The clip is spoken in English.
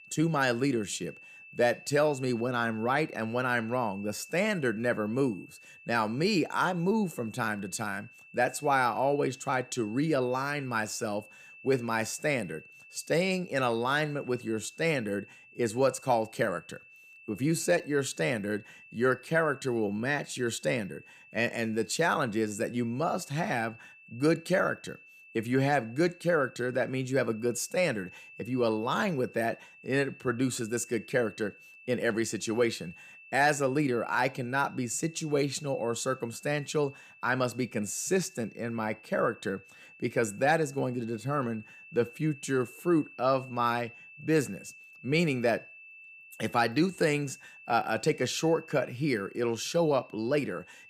to my leadership that tells me when I'm right and when I'm wrong. The standard never moves. Now, me, I move from time to time. That's why I always try to realign myself with my standard. Staying in alignment with your standard is what's called character. If you set your standard, your character will match your standard. And, and the challenge is that you must have good character. If you have good character, that means you have a good standard. If you align with that, it produces this good character in every situation. As a leader, I cannot be situational or circumstantial. I must be consistent in my character, because that is going to determine the future fruit of my business. Meaning that. If I do things uh, I take a shortcut here it'll show up later.